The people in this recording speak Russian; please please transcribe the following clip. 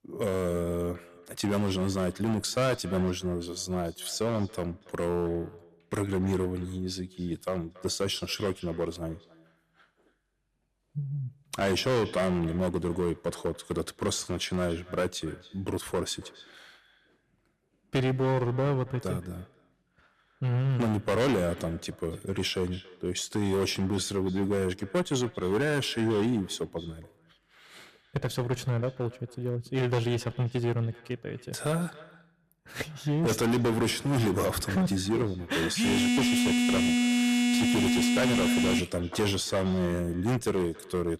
э, тебе нужно знать linux а тебе нужно знать в целом там про программирование языки там достаточно широкий набор знаний mm-hmm. А еще там немного другой подход, когда ты просто начинаешь брать и брутфорсить. Перебор, да, вот эти. Да, да. М-м-м. Но не пароли, а там типа решений. То есть ты очень быстро выдвигаешь гипотезу, проверяешь ее и все, погнали. Это все вручную, да, получается делать? Или даже есть автоматизированные какие-то эти. Да. Есть. Это либо вручную, либо автоматизировано То есть есть же куча всяких разных секьюрити-сканеров и даже там те же самые линтеры, которые